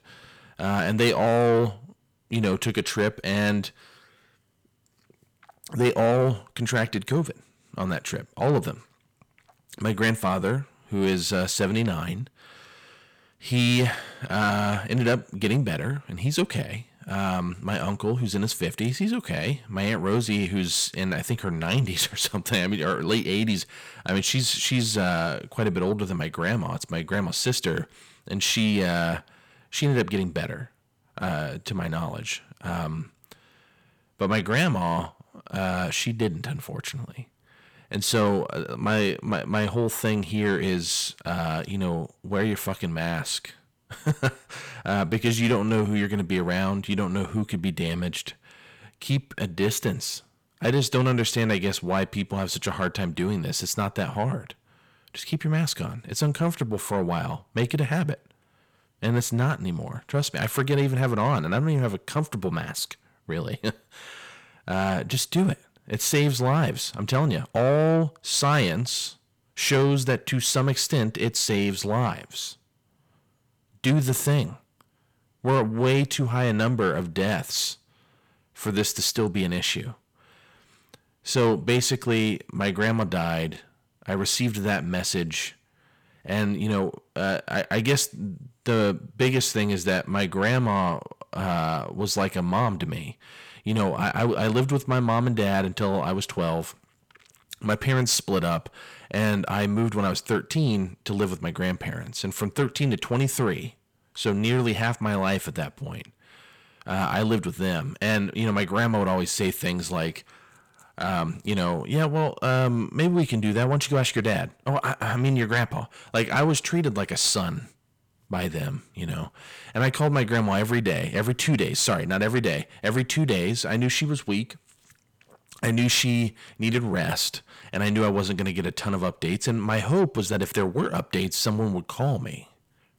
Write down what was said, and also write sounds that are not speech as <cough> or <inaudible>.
uh, and they all you know took a trip and they all contracted covid on that trip all of them my grandfather who is uh, 79 he uh, ended up getting better and he's okay um, my uncle who's in his 50s he's okay my aunt rosie who's in i think her 90s or something i mean or late 80s i mean she's she's uh, quite a bit older than my grandma it's my grandma's sister and she uh, she ended up getting better uh to my knowledge um but my grandma uh she didn't unfortunately and so my my my whole thing here is uh you know wear your fucking mask <laughs> uh, because you don't know who you're going to be around you don't know who could be damaged keep a distance i just don't understand i guess why people have such a hard time doing this it's not that hard just keep your mask on it's uncomfortable for a while make it a habit and it's not anymore. Trust me. I forget I even have it on. And I don't even have a comfortable mask, really. <laughs> uh, just do it. It saves lives. I'm telling you, all science shows that to some extent it saves lives. Do the thing. We're at way too high a number of deaths for this to still be an issue. So basically, my grandma died. I received that message. And, you know, uh, I, I guess the biggest thing is that my grandma uh, was like a mom to me. You know, I, I, I lived with my mom and dad until I was 12. My parents split up, and I moved when I was 13 to live with my grandparents. And from 13 to 23, so nearly half my life at that point, uh, I lived with them. And, you know, my grandma would always say things like, um, you know, yeah, well, um, maybe we can do that. Why don't you go ask your dad? Oh, I, I mean, your grandpa. Like, I was treated like a son by them, you know. And I called my grandma every day, every two days. Sorry, not every day. Every two days. I knew she was weak. I knew she needed rest. And I knew I wasn't going to get a ton of updates. And my hope was that if there were updates, someone would call me,